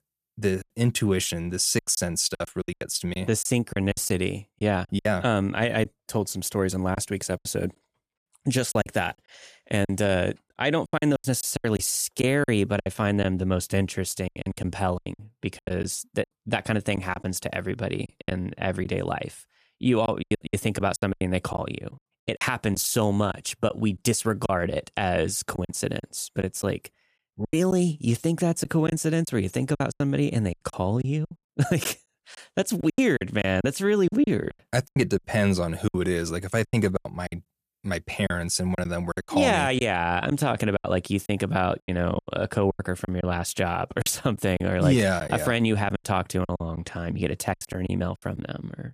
the intuition, the sixth sense stuff really gets to me. The synchronicity. Yeah. Yeah. Um, I, I told some stories in last week's episode just like that. And uh, I don't find those necessarily scary, but I find them the most interesting and compelling because that, that kind of thing happens to everybody in everyday life. You, all, you You think about somebody and they call you. It happens so much, but we disregard it as coincidence. But it's like, Really? You think that's a coincidence where you think about somebody and they call you? Like that's weird, man. That's really weird. I think it depends on who it is. Like if I think about my my parents and one of them were to call yeah, me. Yeah, yeah. I'm talking about like you think about, you know, a coworker from your last job or something, or like yeah, a yeah. friend you haven't talked to in a long time. You get a text or an email from them or